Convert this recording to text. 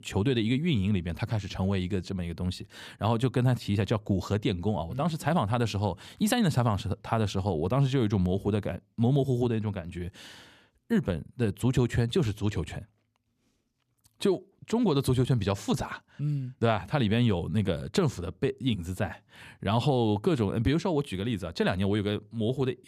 球队的一个运营里边，他开始成为一个这么一个东西，然后就跟他提一下叫古河电工啊。我当时采访他的时候，一三年的采访时，他的时候，我当时就有一种模糊的感，模模糊糊的那种感觉，日本的足球圈就是足球圈，就。中国的足球圈比较复杂，嗯，对吧？它里边有那个政府的背影子在，然后各种，比如说我举个例子啊，这两年我有个模糊的